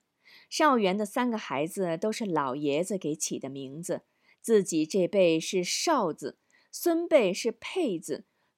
。邵元的三个孩子都是老爷子给起的名字，自己这辈是少子，孙辈是佩字